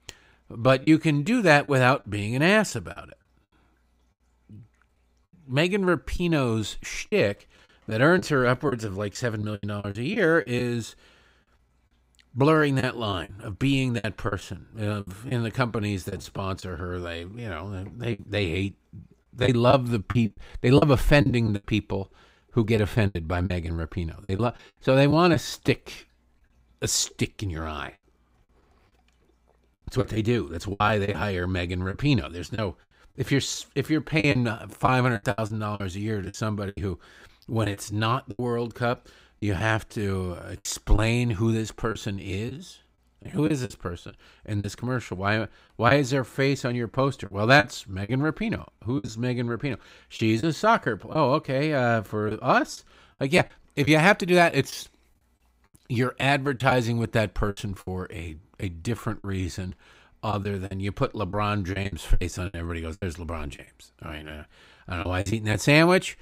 but you can do that without being an ass about it. Megan Rapino's shtick that earns her upwards of like seven million dollars a year is blurring that line of being that person. Of in the companies that sponsor her, they you know they they hate. They love the peop- They love offending the people who get offended by Megan Rapinoe. They love so they want to stick a stick in your eye. That's what they do. That's why they hire Megan Rapinoe. There's no if you're if you're paying five hundred thousand dollars a year to somebody who, when it's not the World Cup, you have to explain who this person is. Who is this person in this commercial? Why why is their face on your poster? Well, that's Megan Rapinoe. Who's Megan Rapinoe? She's a soccer. Po- oh, okay. Uh, for us, like, yeah. If you have to do that, it's you're advertising with that person for a a different reason, other than you put LeBron James' face on it. And everybody goes, "There's LeBron James." All right, uh, I don't know why he's eating that sandwich.